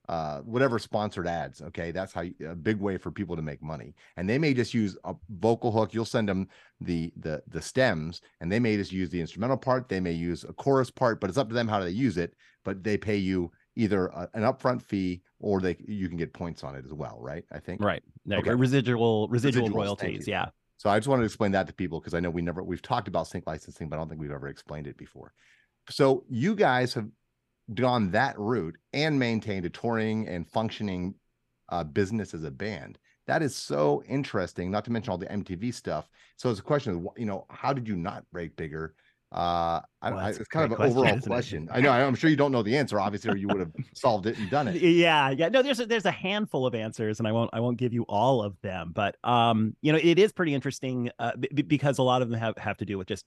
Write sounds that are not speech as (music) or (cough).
uh, whatever sponsored ads okay that's how you, a big way for people to make money and they may just use a vocal hook you'll send them the the the stems and they may just use the instrumental part they may use a chorus part but it's up to them how they use it but they pay you either a, an upfront fee or they you can get points on it as well right I think right no, okay right. Residual, residual residual royalties stems. yeah so I just wanted to explain that to people because I know we never we've talked about sync licensing but I don't think we've ever explained it before so you guys have gone that route and maintained a touring and functioning uh, business as a band that is so interesting not to mention all the mtv stuff so it's a question of you know how did you not break bigger uh, well, I, it's a kind of an question, overall question. (laughs) I know I'm sure you don't know the answer. Obviously, or you would have (laughs) solved it and done it. Yeah, yeah. No, there's a, there's a handful of answers, and I won't I won't give you all of them. But um, you know, it is pretty interesting uh, b- because a lot of them have have to do with just